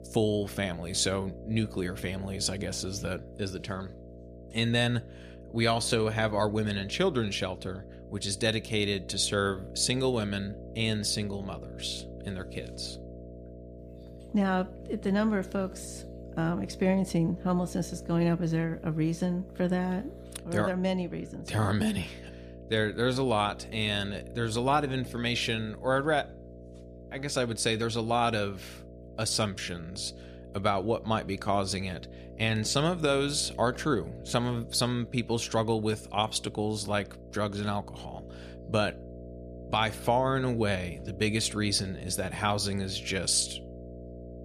Full family. So, nuclear families, I guess, is the, is the term. And then we also have our women and children's shelter, which is dedicated to serve single women and single mothers and their kids. Now, if the number of folks um, experiencing homelessness is going up, is there a reason for that? Or there are there are, many reasons? There for that? are many. There, There's a lot. And there's a lot of information, or I'd, I guess I would say there's a lot of assumptions about what might be causing it. And some of those are true. Some of some people struggle with obstacles like drugs and alcohol. But by far and away, the biggest reason is that housing is just